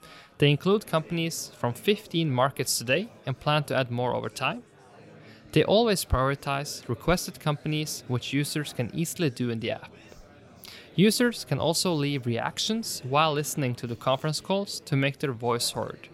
They include companies from 15 markets today and plan to add more over time. They always prioritize requested companies which users can easily do in the app. Users can also leave reactions while listening to the conference calls to make their voice heard.